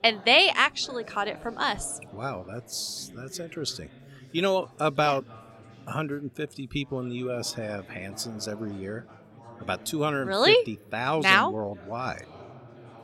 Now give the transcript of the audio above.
And they actually caught it from us. Wow, that's that's interesting. You know, about yeah. 150 people in the U.S. have Hansen's every year. About 250,000 really? worldwide.